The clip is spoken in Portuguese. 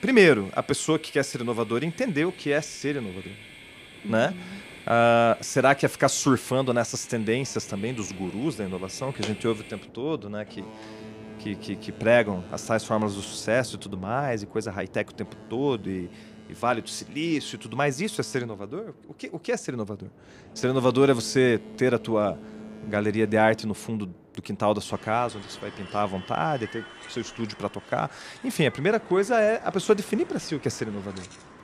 primeiro, a pessoa que quer ser inovador entender o que é ser inovador, uhum. né? Ah, será que é ficar surfando nessas tendências também dos gurus da inovação, que a gente ouve o tempo todo, né? Que... Que, que, que pregam as tais fórmulas do sucesso e tudo mais, e coisa high-tech o tempo todo, e vale do silício e tudo mais. Isso é ser inovador? O que, o que é ser inovador? Ser inovador é você ter a tua galeria de arte no fundo do quintal da sua casa, onde você vai pintar à vontade, ter seu estúdio para tocar. Enfim, a primeira coisa é a pessoa definir para si o que é ser inovador.